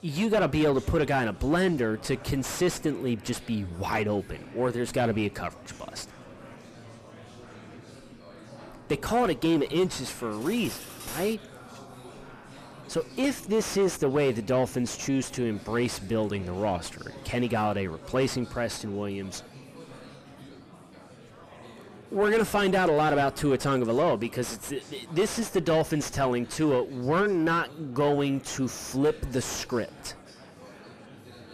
you got to be able to put a guy in a blender to consistently just be wide open, or there's got to be a coverage bust. They call it a game of inches for a reason, right? So, if this is the way the Dolphins choose to embrace building the roster and Kenny Galladay replacing Preston Williams, we're going to find out a lot about Tua Valo because it's, this is the Dolphins telling Tua, we're not going to flip the script.